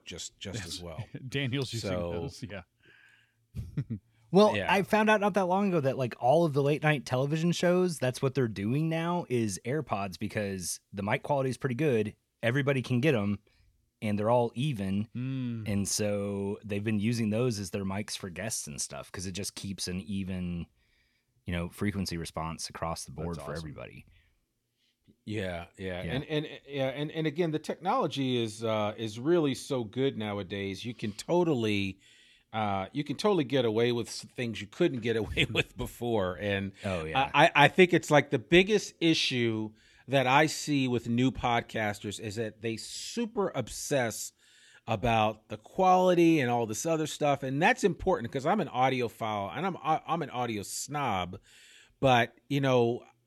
just just as well. Daniel's so, using those. Yeah. well, yeah. I found out not that long ago that like all of the late night television shows, that's what they're doing now is Airpods because the mic quality is pretty good. Everybody can get them, and they're all even. Mm. And so they've been using those as their mics for guests and stuff because it just keeps an even, you know, frequency response across the board that's for awesome. everybody. Yeah, yeah, yeah, and and yeah, and again, the technology is uh, is really so good nowadays. You can totally, uh, you can totally get away with things you couldn't get away with before. And oh, yeah. I, I think it's like the biggest issue that I see with new podcasters is that they super obsess about the quality and all this other stuff. And that's important because I'm an audiophile and I'm I'm an audio snob. But you know,